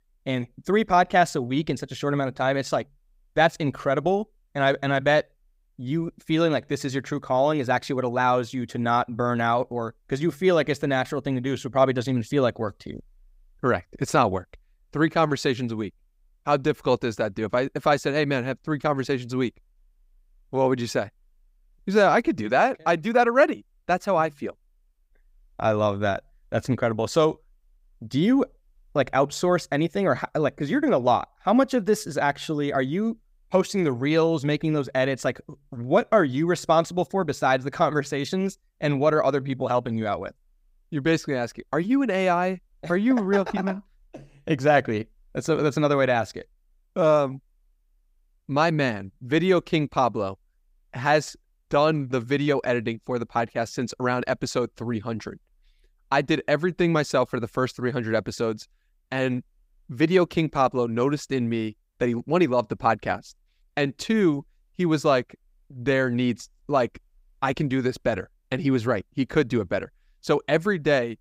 and three podcasts a week in such a short amount of time—it's like that's incredible. And I and I bet you feeling like this is your true calling is actually what allows you to not burn out, or because you feel like it's the natural thing to do, so it probably doesn't even feel like work to you. Correct. It's not work. Three conversations a week. How difficult does that do? If I if I said, "Hey, man, I have three conversations a week," what would you say? You say, "I could do that. Okay. I do that already." That's how I feel. I love that. That's incredible. So, do you? like outsource anything or how, like cuz you're doing a lot how much of this is actually are you posting the reels making those edits like what are you responsible for besides the conversations and what are other people helping you out with you're basically asking are you an ai are you a real human exactly that's a, that's another way to ask it um, my man video king pablo has done the video editing for the podcast since around episode 300 i did everything myself for the first 300 episodes and Video King Pablo noticed in me that he one he loved the podcast, and two he was like, "There needs like I can do this better." And he was right; he could do it better. So every day